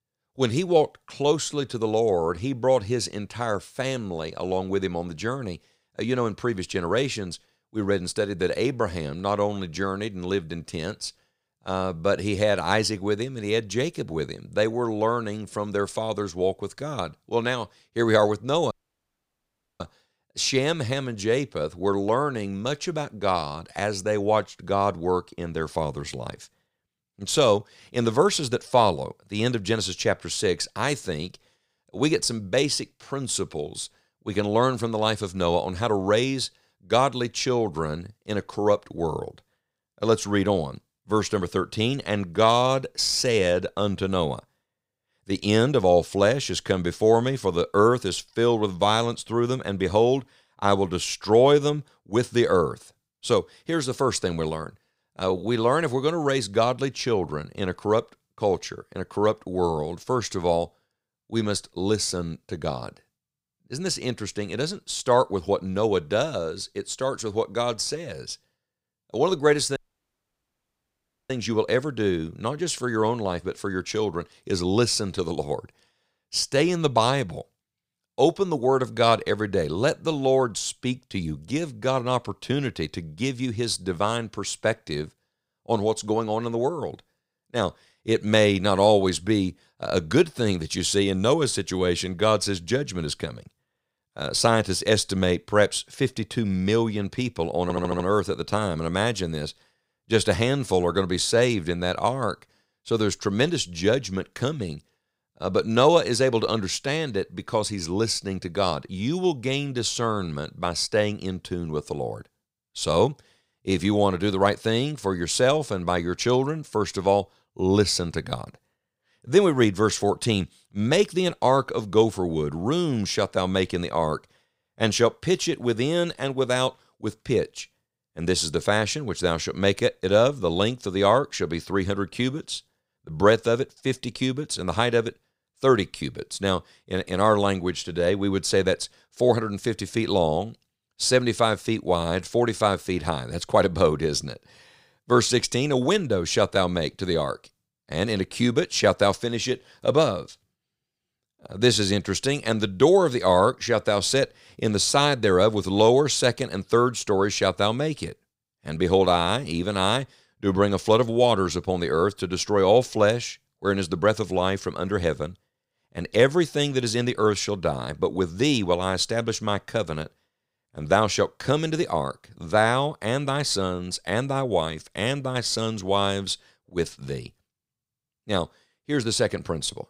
When he walked closely to the Lord, he brought his entire family along with him on the journey. You know, in previous generations, we read and studied that Abraham not only journeyed and lived in tents, uh, but he had Isaac with him and he had Jacob with him. They were learning from their father's walk with God. Well, now, here we are with Noah. Shem, Ham, and Japheth were learning much about God as they watched God work in their father's life. And so, in the verses that follow, the end of Genesis chapter 6, I think we get some basic principles we can learn from the life of Noah on how to raise godly children in a corrupt world. Let's read on. Verse number 13. And God said unto Noah, The end of all flesh is come before me, for the earth is filled with violence through them, and behold, I will destroy them with the earth. So, here's the first thing we learn. Uh, we learn if we're going to raise godly children in a corrupt culture, in a corrupt world, first of all, we must listen to God. Isn't this interesting? It doesn't start with what Noah does, it starts with what God says. One of the greatest things you will ever do, not just for your own life, but for your children, is listen to the Lord. Stay in the Bible. Open the Word of God every day. Let the Lord speak to you. Give God an opportunity to give you his divine perspective. On what's going on in the world. Now, it may not always be a good thing that you see in Noah's situation. God says judgment is coming. Uh, scientists estimate perhaps 52 million people on earth at the time, and imagine this just a handful are going to be saved in that ark. So there's tremendous judgment coming, uh, but Noah is able to understand it because he's listening to God. You will gain discernment by staying in tune with the Lord. So, if you want to do the right thing for yourself and by your children, first of all, listen to God. Then we read verse 14 Make thee an ark of gopher wood. Room shalt thou make in the ark, and shalt pitch it within and without with pitch. And this is the fashion which thou shalt make it of. The length of the ark shall be 300 cubits, the breadth of it 50 cubits, and the height of it 30 cubits. Now, in our language today, we would say that's 450 feet long. 75 feet wide, 45 feet high. That's quite a boat, isn't it? Verse 16 A window shalt thou make to the ark, and in a cubit shalt thou finish it above. Uh, this is interesting. And the door of the ark shalt thou set in the side thereof, with lower, second, and third stories shalt thou make it. And behold, I, even I, do bring a flood of waters upon the earth to destroy all flesh, wherein is the breath of life from under heaven. And everything that is in the earth shall die, but with thee will I establish my covenant and thou shalt come into the ark thou and thy sons and thy wife and thy sons wives with thee now here's the second principle